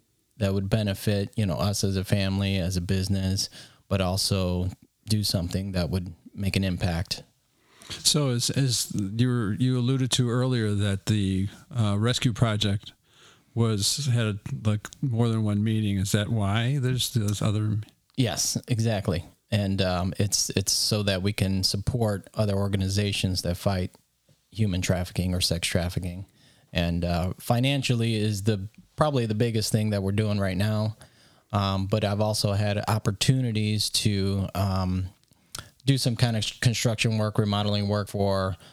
that would benefit, you know, us as a family, as a business, but also do something that would make an impact. So, as as you were, you alluded to earlier, that the uh, rescue project was had like more than one meeting. Is that why there's those other? Yes, exactly and um, it's, it's so that we can support other organizations that fight human trafficking or sex trafficking. and uh, financially is the probably the biggest thing that we're doing right now. Um, but i've also had opportunities to um, do some kind of construction work, remodeling work for